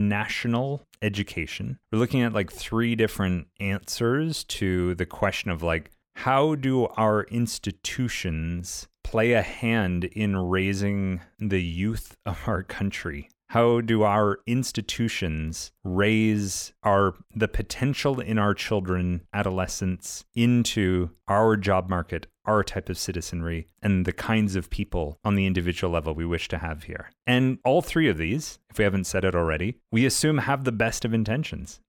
national education, we're looking at like three different answers to the question of like, how do our institutions? play a hand in raising the youth of our country how do our institutions raise our the potential in our children adolescents into our job market our type of citizenry and the kinds of people on the individual level we wish to have here and all three of these if we haven't said it already we assume have the best of intentions